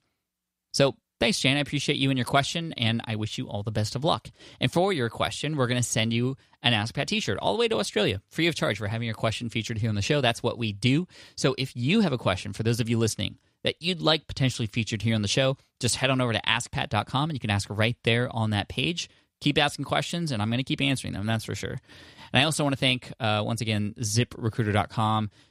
so Thanks, Jan. I appreciate you and your question, and I wish you all the best of luck. And for your question, we're going to send you an Ask Pat T-shirt all the way to Australia, free of charge for having your question featured here on the show. That's what we do. So if you have a question, for those of you listening that you'd like potentially featured here on the show, just head on over to askpat.com and you can ask right there on that page. Keep asking questions, and I'm going to keep answering them. That's for sure. And I also want to thank uh, once again ZipRecruiter.com.